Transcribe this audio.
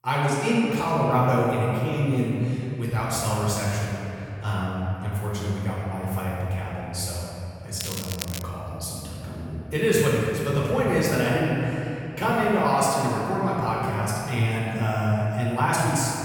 I was in Colorado in a canyon without cell reception. Um, unfortunately, we got Wi-Fi at the cabin so, I still got a lot of calls and took them, and it is what it is. But the point is that I didn't come into Austin and record my podcast. and uh, And last week's